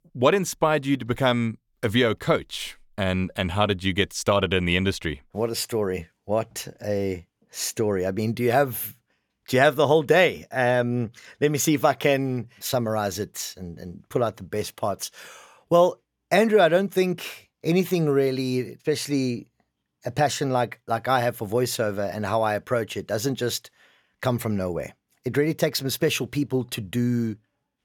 what inspired you to become a VO coach, and and how did you get started in the industry? What a story! What a story. I mean, do you have do you have the whole day? Um, let me see if I can summarize it and, and pull out the best parts. Well, Andrew, I don't think anything really, especially a passion like like I have for voiceover and how I approach it, doesn't just come from nowhere. It really takes some special people to do,